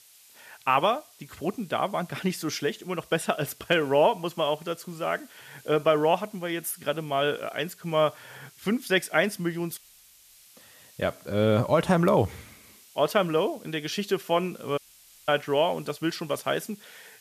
Aber die Quoten da waren gar nicht so schlecht, immer noch besser als bei Raw, muss man auch dazu sagen. Äh, bei Raw hatten wir jetzt gerade mal 1,561 Millionen Zuschauer. Ja, äh, all time low. All time low in der Geschichte von äh, Night Raw und das will schon was heißen.